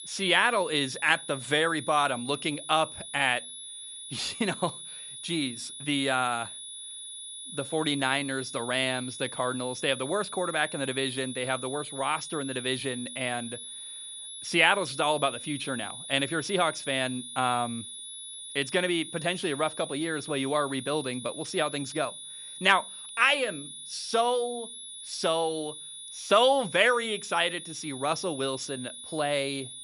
Seattle is at the very bottom looking up at, you know, geez, the. Uh, the 49ers, the Rams, the Cardinals, they have the worst quarterback in the division, they have the worst roster in the division, and Seattle's just all about the future now. And if you're a Seahawks fan, um, it's going to be potentially a rough couple of years while you are rebuilding, but we'll see how things go. Now, I am so, so, so very excited to see Russell Wilson play